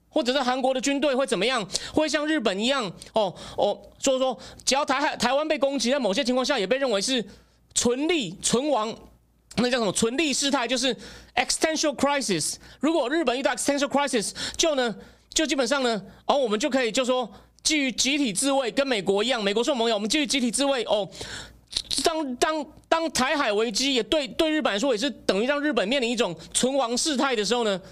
或者是韩国的军队会怎么样？会像日本一样？哦哦，所以说，只要台海台湾被攻击，在某些情况下也被认为是存利存亡，那叫什么存利事态，就是 e x t e n s i o n crisis。如果日本遇到 e x t e n s i o crisis，就呢，就基本上呢，哦，我们就可以就说基于集体自卫，跟美国一样，美国是盟友，我们基于集体自卫。哦，当当当台海危机也对对日本来说也是等于让日本面临一种存亡事态的时候呢